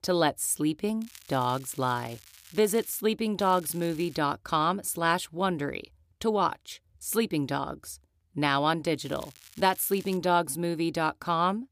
to let sleeping dogs lie. Visit sleepingdogsmovie.com slash Wondery to watch Sleeping Dogs, now on digital. That's sleeping dogs